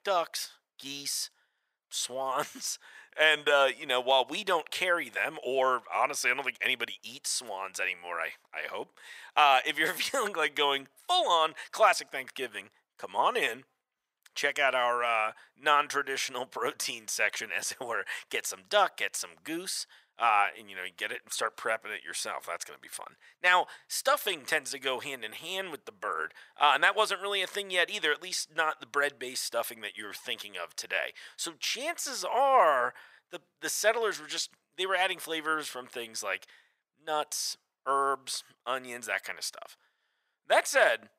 ducks, geese, swans. And, uh, you know, while we don't carry them, or honestly, I don't think anybody eats swans anymore, I, I hope. Uh, if you're feeling like going full on classic Thanksgiving, come on in. Check out our uh, non-traditional protein section, as it were. Get some duck, get some goose, uh, and you know, get it and start prepping it yourself. That's going to be fun. Now, stuffing tends to go hand in hand with the bird, uh, and that wasn't really a thing yet either, at least not the bread-based stuffing that you're thinking of today. So, chances are the the settlers were just they were adding flavors from things like nuts, herbs, onions, that kind of stuff. That said.